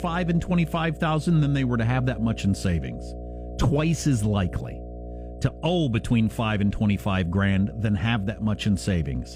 and twenty-five thousand than they were to have that much in savings. Twice as likely to owe between five and twenty-five grand than have that much in savings.